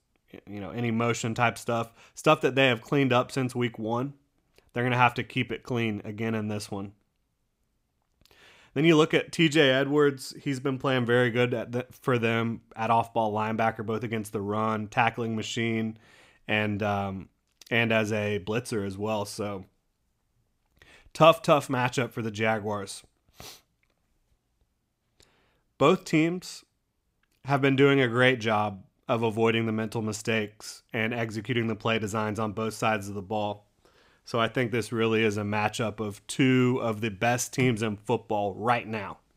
you know, any motion type stuff, stuff that they have cleaned up since week one. They're going to have to keep it clean again in this one. Then you look at T.J. Edwards; he's been playing very good at the- for them at off-ball linebacker, both against the run, tackling machine, and um, and as a blitzer as well. So tough, tough matchup for the Jaguars. Both teams have been doing a great job of avoiding the mental mistakes and executing the play designs on both sides of the ball. So I think this really is a matchup of two of the best teams in football right now.